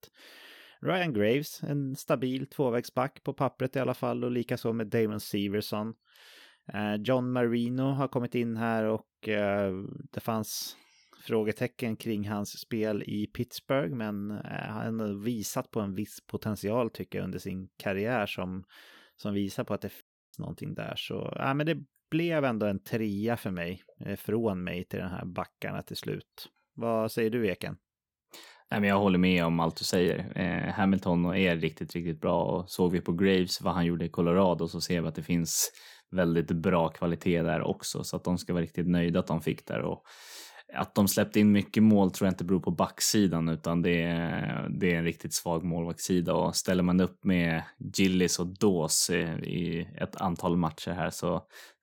Ryan Graves, en stabil tvåvägsback på pappret i alla fall och lika likaså med Damon Severson. John Marino har kommit in här och det fanns frågetecken kring hans spel i Pittsburgh men han har visat på en viss potential tycker jag under sin karriär som som visar på att det finns någonting där så, ja, men det blev ändå en trea för mig, från mig till den här backarna till slut. Vad säger du Eken? Jag håller med om allt du säger, Hamilton och är riktigt, riktigt bra och såg vi på Graves vad han gjorde i Colorado så ser vi att det finns väldigt bra kvalitet där också så att de ska vara riktigt nöjda att de fick där och att de släppte in mycket mål tror jag inte beror på backsidan utan det är, det är en riktigt svag målvaktssida och ställer man upp med Gillis och Dås i ett antal matcher här så